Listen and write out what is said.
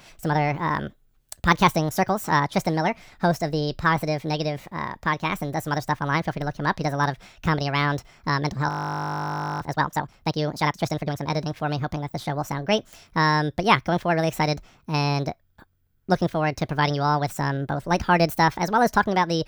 some other um, podcasting circles. Uh, Tristan Miller. Host of the Positive Negative uh, podcast and does some other stuff online. Feel free to look him up. He does a lot of comedy around uh, mental health as well. So, thank you. Shout out to Tristan for doing some editing for me. Hoping that the show will sound great. Um, but yeah, going forward, really excited and looking forward to providing you all with some both lighthearted stuff as well as talking about the